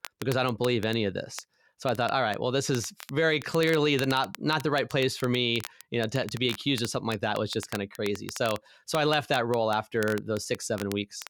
because I don't believe any of this so i thought all right well this is very clearly the not, not the right place for me you know to, to be accused of something like that was just kind of crazy so, so i left that role after those six seven weeks